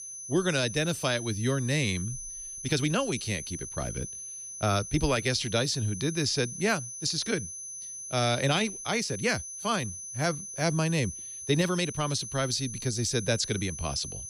we're going to identify it with your name because we know we can't keep it private." Uh, people like Esther Dyson who did this said, "Yeah, this is good," uh, and I I said, "Yeah." fine have have my name they never made a promise of privacy because they said that's going to be impossible